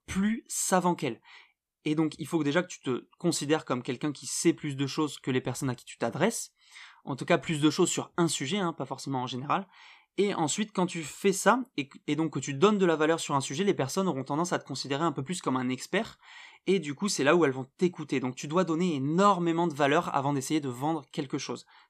plus savant qu'elles. Et donc il faut déjà que tu te considères comme quelqu'un qui sait plus de choses que les personnes à qui tu t'adresses en tout cas plus de choses sur un sujet, hein, pas forcément en général. Et ensuite, quand tu fais ça, et, et donc que tu donnes de la valeur sur un sujet, les personnes auront tendance à te considérer un peu plus comme un expert, et du coup, c'est là où elles vont t'écouter. Donc tu dois donner énormément de valeur avant d'essayer de vendre quelque chose.